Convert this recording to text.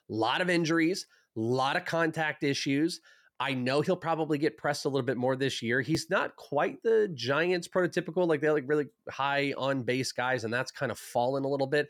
A lot of injuries, a lot of contact issues. I know he'll probably get pressed a little bit more this year. He's not quite the Giants prototypical, like they're like really high on base guys, and that's kind of fallen a little bit.